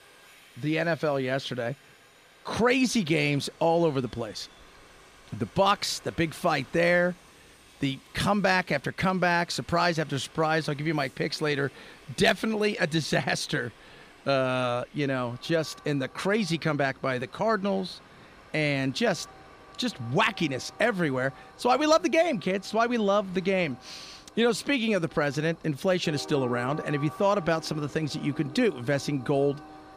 the NFL yesterday. Crazy games all over the place. The Bucks, the big fight there. The comeback after comeback, surprise after surprise. I'll give you my picks later. Definitely a disaster. Uh, you know, just in the crazy comeback by the Cardinals. And just, just wackiness everywhere. So why we love the game, kids? That's why we love the game? You know, speaking of the president, inflation is still around. And have you thought about some of the things that you can do investing gold